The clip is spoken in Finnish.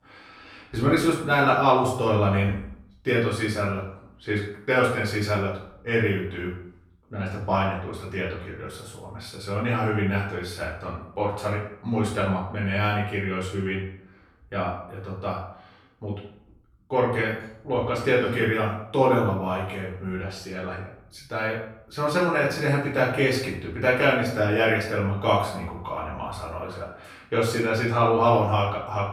esimerkiksi just näillä alustoilla, niin Tietosisällöt, siis teosten sisällöt eriytyy näistä painetuista tietokirjoissa Suomessa. Se on ihan hyvin nähtävissä, että on Portsari-muistelmat menee äänikirjoissa hyvin. Ja, ja tota, Mutta korkealuokkaista tietokirjaa on todella vaikea myydä siellä. Ja sitä ei, se on semmoinen, että siihen pitää keskittyä. Pitää käynnistää järjestelmä kaksi, niin kuin Kaanemaa sanoa. Jos sitä sitten haluaa halon